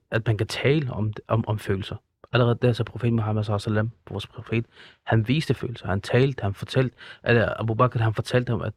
at man kan tale om, om, om følelser. Allerede der, så profet Muhammad s.a.v., vores profet, han viste følelser. Han talte, han fortalte. Abu Bakr, han fortalte dem,